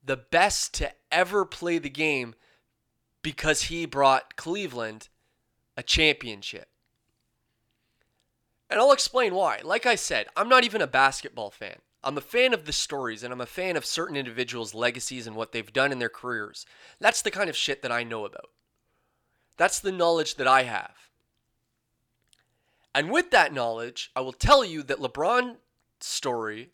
the best to ever play the game because he brought Cleveland a championship. And I'll explain why. Like I said, I'm not even a basketball fan. I'm a fan of the stories and I'm a fan of certain individuals' legacies and what they've done in their careers. That's the kind of shit that I know about. That's the knowledge that I have. And with that knowledge, I will tell you that LeBron's story